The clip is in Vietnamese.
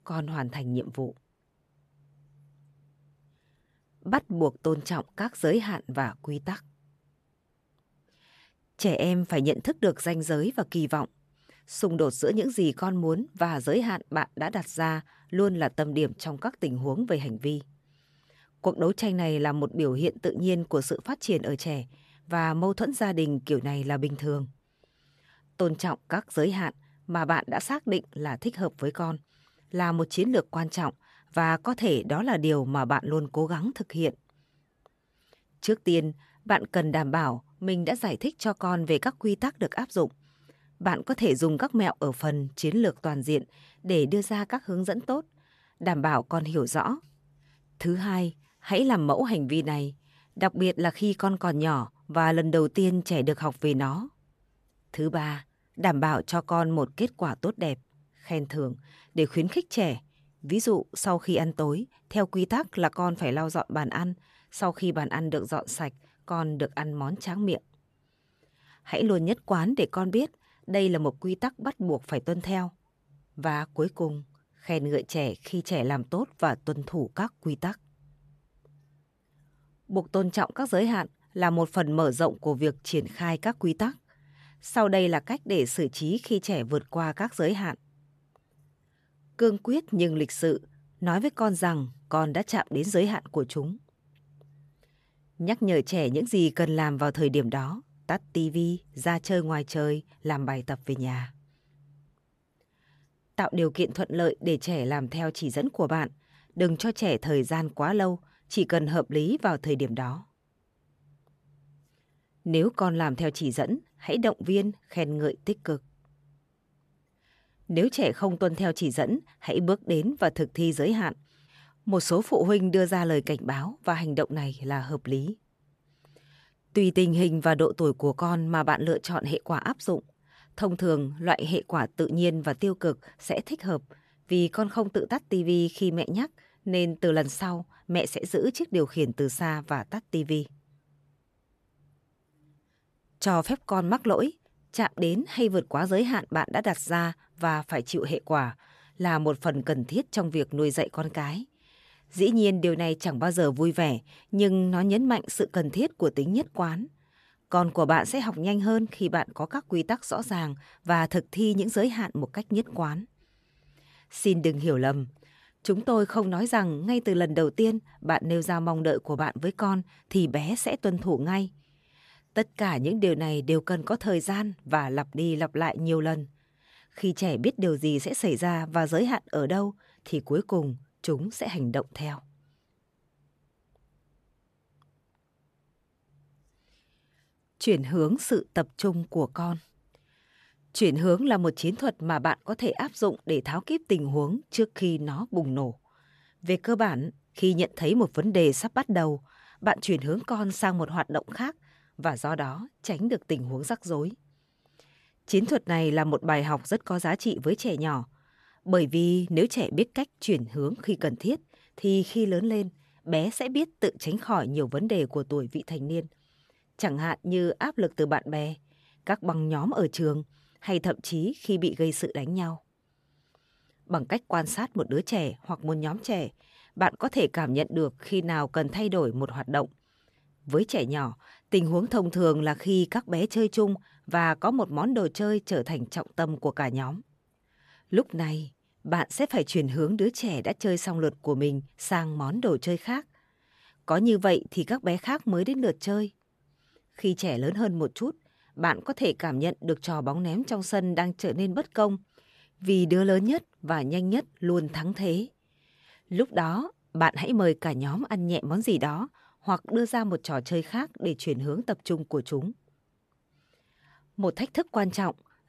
con hoàn thành nhiệm vụ Bắt buộc tôn trọng các giới hạn và quy tắc Trẻ em phải nhận thức được danh giới và kỳ vọng xung đột giữa những gì con muốn và giới hạn bạn đã đặt ra luôn là tâm điểm trong các tình huống về hành vi cuộc đấu tranh này là một biểu hiện tự nhiên của sự phát triển ở trẻ và mâu thuẫn gia đình kiểu này là bình thường tôn trọng các giới hạn mà bạn đã xác định là thích hợp với con là một chiến lược quan trọng và có thể đó là điều mà bạn luôn cố gắng thực hiện trước tiên bạn cần đảm bảo mình đã giải thích cho con về các quy tắc được áp dụng bạn có thể dùng các mẹo ở phần chiến lược toàn diện để đưa ra các hướng dẫn tốt đảm bảo con hiểu rõ thứ hai hãy làm mẫu hành vi này đặc biệt là khi con còn nhỏ và lần đầu tiên trẻ được học về nó thứ ba đảm bảo cho con một kết quả tốt đẹp khen thưởng để khuyến khích trẻ ví dụ sau khi ăn tối theo quy tắc là con phải lau dọn bàn ăn sau khi bàn ăn được dọn sạch con được ăn món tráng miệng hãy luôn nhất quán để con biết đây là một quy tắc bắt buộc phải tuân theo và cuối cùng khen ngợi trẻ khi trẻ làm tốt và tuân thủ các quy tắc. Buộc tôn trọng các giới hạn là một phần mở rộng của việc triển khai các quy tắc. Sau đây là cách để xử trí khi trẻ vượt qua các giới hạn. Cương quyết nhưng lịch sự, nói với con rằng con đã chạm đến giới hạn của chúng. Nhắc nhở trẻ những gì cần làm vào thời điểm đó tắt tivi, ra chơi ngoài trời, làm bài tập về nhà. Tạo điều kiện thuận lợi để trẻ làm theo chỉ dẫn của bạn, đừng cho trẻ thời gian quá lâu, chỉ cần hợp lý vào thời điểm đó. Nếu con làm theo chỉ dẫn, hãy động viên, khen ngợi tích cực. Nếu trẻ không tuân theo chỉ dẫn, hãy bước đến và thực thi giới hạn. Một số phụ huynh đưa ra lời cảnh báo và hành động này là hợp lý tùy tình hình và độ tuổi của con mà bạn lựa chọn hệ quả áp dụng. Thông thường, loại hệ quả tự nhiên và tiêu cực sẽ thích hợp vì con không tự tắt tivi khi mẹ nhắc nên từ lần sau mẹ sẽ giữ chiếc điều khiển từ xa và tắt tivi. Cho phép con mắc lỗi, chạm đến hay vượt quá giới hạn bạn đã đặt ra và phải chịu hệ quả là một phần cần thiết trong việc nuôi dạy con cái dĩ nhiên điều này chẳng bao giờ vui vẻ nhưng nó nhấn mạnh sự cần thiết của tính nhất quán con của bạn sẽ học nhanh hơn khi bạn có các quy tắc rõ ràng và thực thi những giới hạn một cách nhất quán xin đừng hiểu lầm chúng tôi không nói rằng ngay từ lần đầu tiên bạn nêu ra mong đợi của bạn với con thì bé sẽ tuân thủ ngay tất cả những điều này đều cần có thời gian và lặp đi lặp lại nhiều lần khi trẻ biết điều gì sẽ xảy ra và giới hạn ở đâu thì cuối cùng chúng sẽ hành động theo. Chuyển hướng sự tập trung của con Chuyển hướng là một chiến thuật mà bạn có thể áp dụng để tháo kíp tình huống trước khi nó bùng nổ. Về cơ bản, khi nhận thấy một vấn đề sắp bắt đầu, bạn chuyển hướng con sang một hoạt động khác và do đó tránh được tình huống rắc rối. Chiến thuật này là một bài học rất có giá trị với trẻ nhỏ. Bởi vì nếu trẻ biết cách chuyển hướng khi cần thiết thì khi lớn lên, bé sẽ biết tự tránh khỏi nhiều vấn đề của tuổi vị thành niên, chẳng hạn như áp lực từ bạn bè, các băng nhóm ở trường hay thậm chí khi bị gây sự đánh nhau. Bằng cách quan sát một đứa trẻ hoặc một nhóm trẻ, bạn có thể cảm nhận được khi nào cần thay đổi một hoạt động. Với trẻ nhỏ, tình huống thông thường là khi các bé chơi chung và có một món đồ chơi trở thành trọng tâm của cả nhóm. Lúc này bạn sẽ phải chuyển hướng đứa trẻ đã chơi xong lượt của mình sang món đồ chơi khác. Có như vậy thì các bé khác mới đến lượt chơi. Khi trẻ lớn hơn một chút, bạn có thể cảm nhận được trò bóng ném trong sân đang trở nên bất công vì đứa lớn nhất và nhanh nhất luôn thắng thế. Lúc đó, bạn hãy mời cả nhóm ăn nhẹ món gì đó hoặc đưa ra một trò chơi khác để chuyển hướng tập trung của chúng. Một thách thức quan trọng